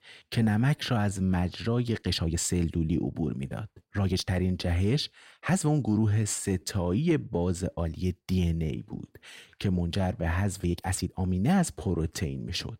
که نمک را از مجرای قشای سلولی عبور میداد رایجترین جهش حذف اون گروه ستایی باز عالی دی ای بود که منجر به حذف یک اسید آمینه از پروتئین میشد